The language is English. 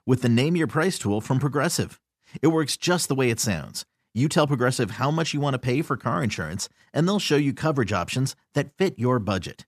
with the name your price tool from Progressive. It works just the way it sounds. You tell Progressive how much you want to pay for car insurance, and they'll show you coverage options that fit your budget.